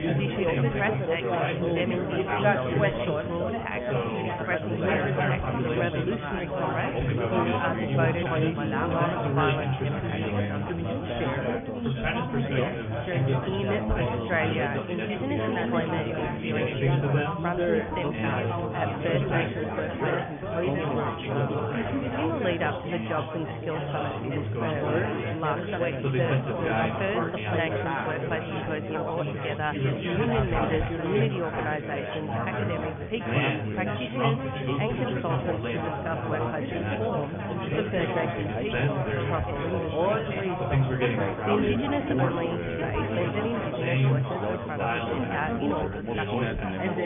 has issued a press statement condemning the inhuman and cruel attacks, expressing his respect for the revolutionary comrades who are devoted to the non violent democratic struggle in Australia indigenous employment experiences were front and center at First Nations Workplace Symposium last month in the lead up to the Jobs and Skills Summit this uh, last week the, the First Nations Workplace Symposium brought together union members community organisations academics peak bodies practitioners and consultants to discuss workplace reforms for First Nations peoples across all industries the Indigenous only space meant that Indigenous voices were front and centre in all discussions.